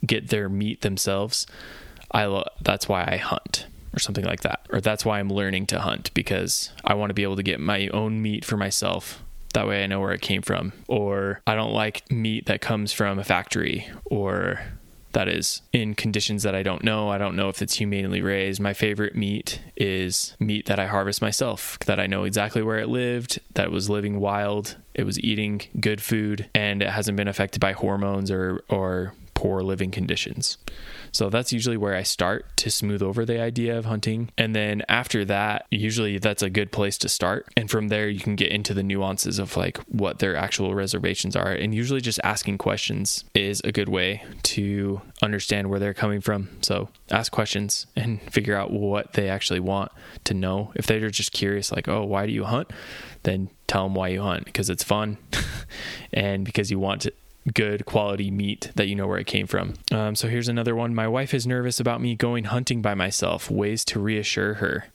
get their meat themselves? I lo- that's why I hunt, or something like that. Or that's why I'm learning to hunt because I want to be able to get my own meat for myself. That way I know where it came from. Or I don't like meat that comes from a factory or that is in conditions that I don't know. I don't know if it's humanely raised. My favorite meat is meat that I harvest myself, that I know exactly where it lived, that it was living wild, it was eating good food, and it hasn't been affected by hormones or, or poor living conditions. So, that's usually where I start to smooth over the idea of hunting. And then, after that, usually that's a good place to start. And from there, you can get into the nuances of like what their actual reservations are. And usually, just asking questions is a good way to understand where they're coming from. So, ask questions and figure out what they actually want to know. If they're just curious, like, oh, why do you hunt? Then tell them why you hunt because it's fun and because you want to. Good quality meat that you know where it came from. Um, so here's another one. My wife is nervous about me going hunting by myself. Ways to reassure her.